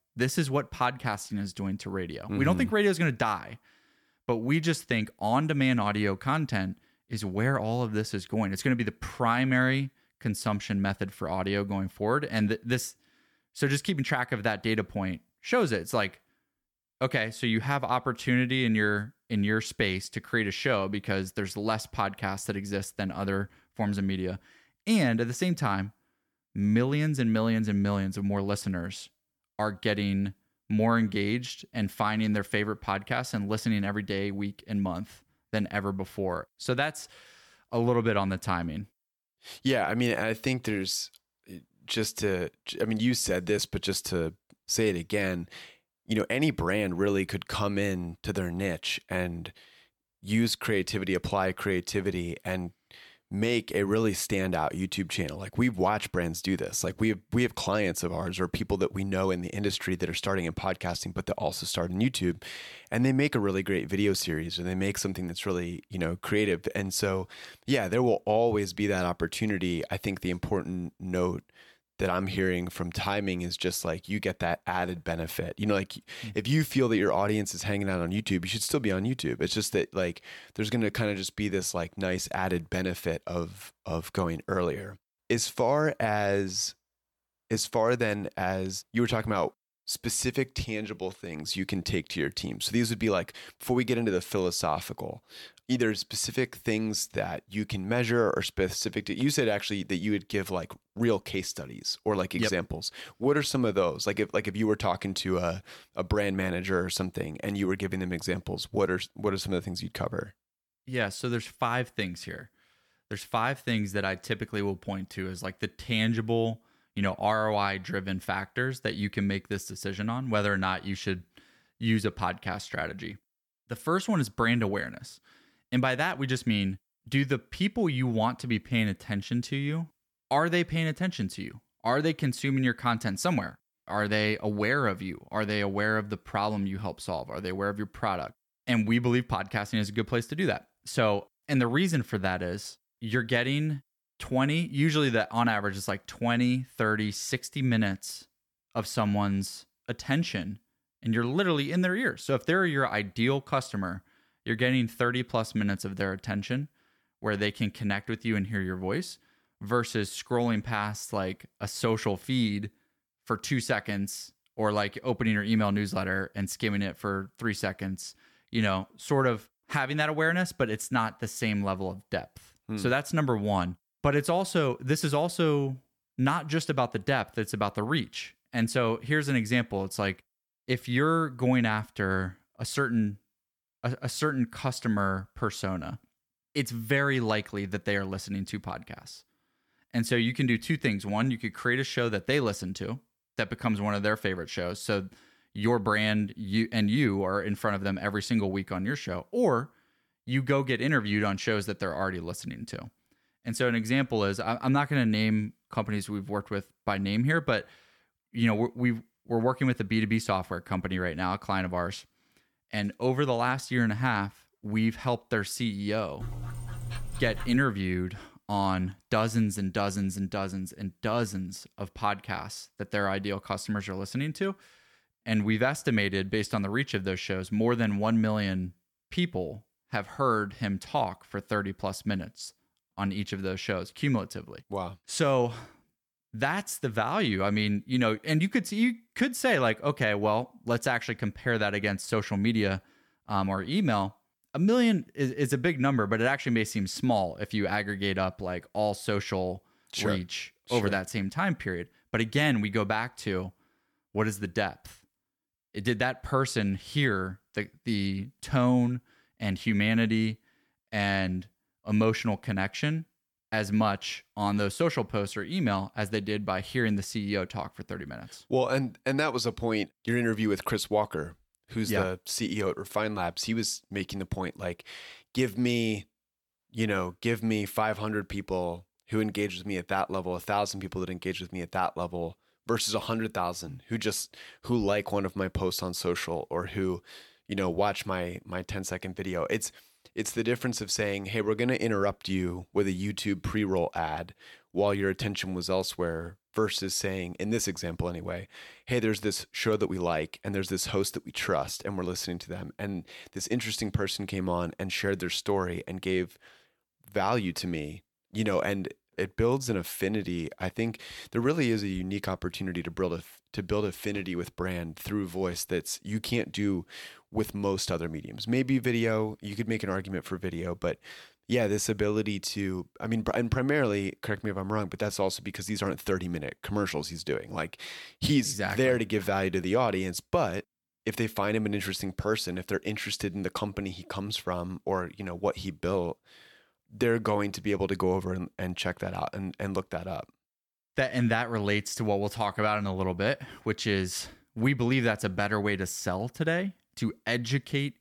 this is what podcasting is doing to radio. Mm. We don't think radio is going to die, but we just think on demand audio content is where all of this is going. It's going to be the primary consumption method for audio going forward. And th- this, so just keeping track of that data point shows it. It's like, Okay, so you have opportunity in your in your space to create a show because there's less podcasts that exist than other forms of media, and at the same time, millions and millions and millions of more listeners are getting more engaged and finding their favorite podcasts and listening every day, week, and month than ever before. So that's a little bit on the timing. Yeah, I mean, I think there's just to. I mean, you said this, but just to say it again. You know, any brand really could come in to their niche and use creativity, apply creativity, and make a really standout YouTube channel. Like we've watched brands do this. Like we have, we have clients of ours or people that we know in the industry that are starting in podcasting, but they also start in YouTube, and they make a really great video series or they make something that's really you know creative. And so, yeah, there will always be that opportunity. I think the important note that i'm hearing from timing is just like you get that added benefit you know like mm-hmm. if you feel that your audience is hanging out on youtube you should still be on youtube it's just that like there's going to kind of just be this like nice added benefit of of going earlier as far as as far then as you were talking about specific tangible things you can take to your team. So these would be like before we get into the philosophical, either specific things that you can measure or specific to, you said actually that you would give like real case studies or like examples. Yep. What are some of those? Like if like if you were talking to a, a brand manager or something and you were giving them examples, what are what are some of the things you'd cover? Yeah, so there's five things here. There's five things that I typically will point to as like the tangible you know, ROI driven factors that you can make this decision on whether or not you should use a podcast strategy. The first one is brand awareness. And by that, we just mean do the people you want to be paying attention to you, are they paying attention to you? Are they consuming your content somewhere? Are they aware of you? Are they aware of the problem you help solve? Are they aware of your product? And we believe podcasting is a good place to do that. So, and the reason for that is you're getting. 20 usually that on average is like 20, 30, 60 minutes of someone's attention, and you're literally in their ears. So, if they're your ideal customer, you're getting 30 plus minutes of their attention where they can connect with you and hear your voice versus scrolling past like a social feed for two seconds or like opening your email newsletter and skimming it for three seconds, you know, sort of having that awareness, but it's not the same level of depth. Hmm. So, that's number one but it's also this is also not just about the depth it's about the reach and so here's an example it's like if you're going after a certain a, a certain customer persona it's very likely that they are listening to podcasts and so you can do two things one you could create a show that they listen to that becomes one of their favorite shows so your brand you and you are in front of them every single week on your show or you go get interviewed on shows that they're already listening to and so an example is i'm not going to name companies we've worked with by name here but you know we're, we've, we're working with a b2b software company right now a client of ours and over the last year and a half we've helped their ceo get interviewed on dozens and dozens and dozens and dozens of podcasts that their ideal customers are listening to and we've estimated based on the reach of those shows more than one million people have heard him talk for 30 plus minutes on each of those shows cumulatively wow so that's the value i mean you know and you could see you could say like okay well let's actually compare that against social media um, or email a million is, is a big number but it actually may seem small if you aggregate up like all social sure. reach sure. over that same time period but again we go back to what is the depth did that person hear the, the tone and humanity and emotional connection as much on those social posts or email as they did by hearing the CEO talk for 30 minutes well and and that was a point your interview with Chris Walker who's yeah. the CEO at refine Labs he was making the point like give me you know give me 500 people who engage with me at that level a thousand people that engage with me at that level versus a hundred thousand who just who like one of my posts on social or who you know watch my my 10 second video it's it's the difference of saying, "Hey, we're going to interrupt you with a YouTube pre-roll ad while your attention was elsewhere" versus saying, in this example anyway, "Hey, there's this show that we like and there's this host that we trust and we're listening to them and this interesting person came on and shared their story and gave value to me." You know, and it builds an affinity. I think there really is a unique opportunity to build a, to build affinity with brand through voice that's you can't do with most other mediums. Maybe video. You could make an argument for video, but yeah, this ability to—I mean—and primarily, correct me if I'm wrong, but that's also because these aren't thirty-minute commercials. He's doing like he's exactly. there to give value to the audience. But if they find him an interesting person, if they're interested in the company he comes from, or you know what he built they're going to be able to go over and, and check that out and, and look that up. That, and that relates to what we'll talk about in a little bit, which is we believe that's a better way to sell today, to educate,